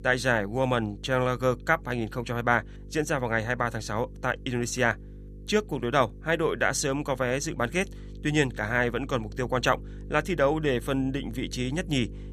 tại giải Women Challenger Cup 2023 diễn ra vào ngày 23 tháng 6 tại Indonesia, trước cuộc đối đầu, hai đội đã sớm có vé dự bán kết. Tuy nhiên, cả hai vẫn còn mục tiêu quan trọng là thi đấu để phân định vị trí nhất nhì